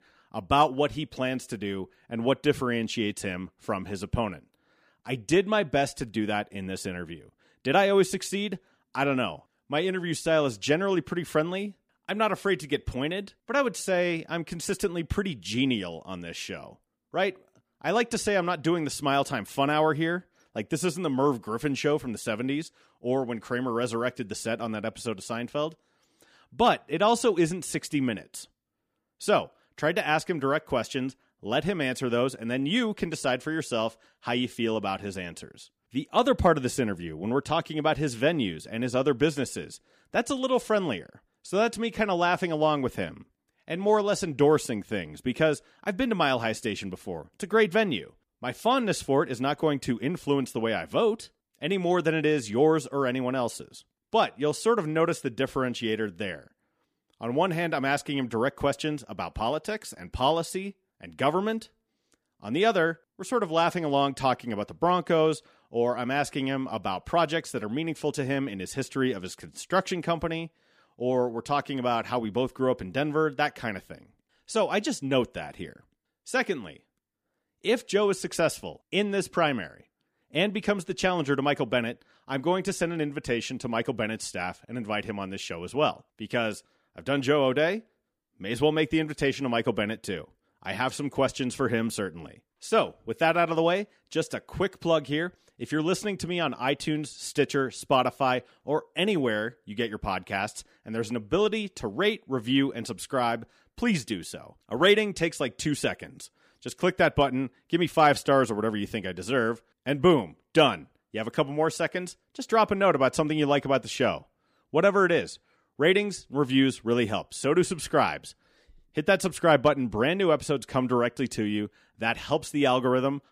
About what he plans to do and what differentiates him from his opponent. I did my best to do that in this interview. Did I always succeed? I don't know. My interview style is generally pretty friendly. I'm not afraid to get pointed, but I would say I'm consistently pretty genial on this show, right? I like to say I'm not doing the smile time fun hour here. Like, this isn't the Merv Griffin show from the 70s or when Kramer resurrected the set on that episode of Seinfeld. But it also isn't 60 minutes. So, Tried to ask him direct questions, let him answer those, and then you can decide for yourself how you feel about his answers. The other part of this interview, when we're talking about his venues and his other businesses, that's a little friendlier. So that's me kind of laughing along with him and more or less endorsing things because I've been to Mile High Station before. It's a great venue. My fondness for it is not going to influence the way I vote any more than it is yours or anyone else's. But you'll sort of notice the differentiator there. On one hand, I'm asking him direct questions about politics and policy and government. On the other, we're sort of laughing along talking about the Broncos, or I'm asking him about projects that are meaningful to him in his history of his construction company, or we're talking about how we both grew up in Denver, that kind of thing. So I just note that here. Secondly, if Joe is successful in this primary and becomes the challenger to Michael Bennett, I'm going to send an invitation to Michael Bennett's staff and invite him on this show as well, because. I've done Joe O'Day. May as well make the invitation to Michael Bennett, too. I have some questions for him, certainly. So, with that out of the way, just a quick plug here. If you're listening to me on iTunes, Stitcher, Spotify, or anywhere you get your podcasts, and there's an ability to rate, review, and subscribe, please do so. A rating takes like two seconds. Just click that button, give me five stars or whatever you think I deserve, and boom, done. You have a couple more seconds. Just drop a note about something you like about the show, whatever it is. Ratings, reviews really help. So do subscribes. Hit that subscribe button. Brand new episodes come directly to you. That helps the algorithm.